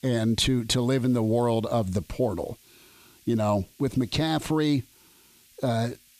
and to, to live in the world of the portal. You know, with McCaffrey, uh,